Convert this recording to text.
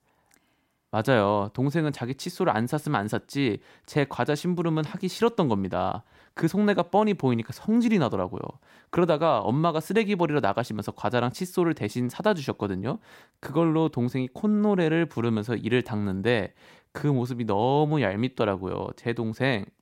맞아요. 동생은 자기 칫솔안 샀으면 안 샀지. 제 과자 심부름은 하기 싫었던 겁니다. 그 속내가 뻔히 보이니까 성질이 나더라고요. 그러다가 엄마가 쓰레기 버리러 나가시면서 과자랑 칫솔을 대신 사다 주셨거든요. 그걸로 동생이 콧노래를 부르면서 이를 닦는데 그 모습이 너무 얄밉더라고요. 제 동생